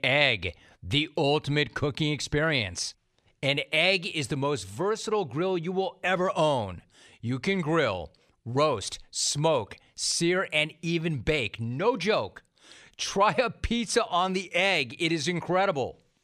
egg, the ultimate cooking experience. An egg is the most versatile grill you will ever own. You can grill, roast, smoke, sear, and even bake. No joke. Try a pizza on the egg, it is incredible.